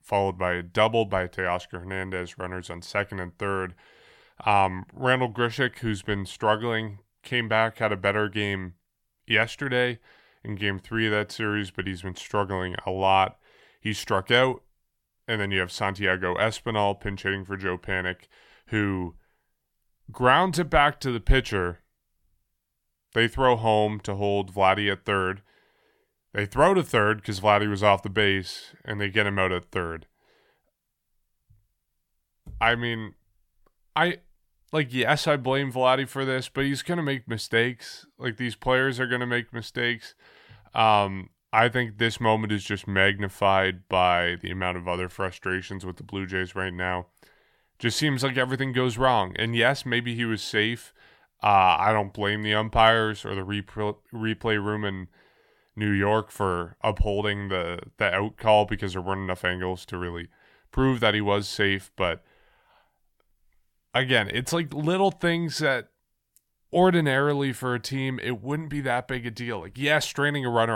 followed by a double by Teoscar Hernandez, runners on second and third. Um, Randall Grishik, who's been struggling, came back, had a better game yesterday in game three of that series, but he's been struggling a lot. He struck out, and then you have Santiago Espinal pinch hitting for Joe Panic, who grounds it back to the pitcher. They throw home to hold Vladdy at third. They throw to third because Vladdy was off the base and they get him out at third. I mean I like yes, I blame Vladdy for this, but he's gonna make mistakes. Like these players are gonna make mistakes. Um I think this moment is just magnified by the amount of other frustrations with the Blue Jays right now. Just seems like everything goes wrong. And yes, maybe he was safe. Uh I don't blame the umpires or the re- replay room and New York for upholding the the out call because there weren't enough angles to really prove that he was safe. But again, it's like little things that ordinarily for a team it wouldn't be that big a deal. Like yes, yeah, straining a